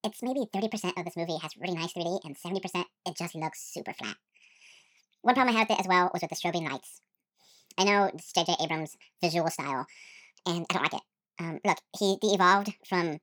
it's maybe 30% of this movie has really nice 3D and 70% it just looks super flat one problem i had with it as well was with the strobing lights i know this jj abrams visual style and i don't like it um look he de-evolved from